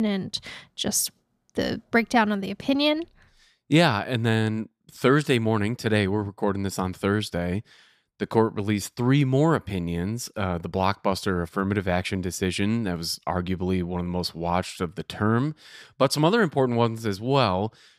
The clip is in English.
and just the breakdown on the opinion yeah and then thursday morning today we're recording this on thursday the court released three more opinions uh, the blockbuster affirmative action decision, that was arguably one of the most watched of the term, but some other important ones as well.